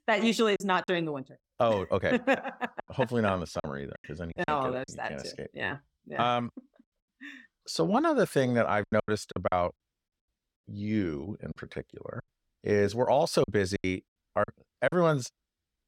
that usually is not during the winter. Oh, okay. Hopefully not in the summer either. Cause then you can't, oh, get that's you that can't too. escape. Yeah. yeah. Um, so one other thing that I've noticed about you in particular is we're also busy Our everyone's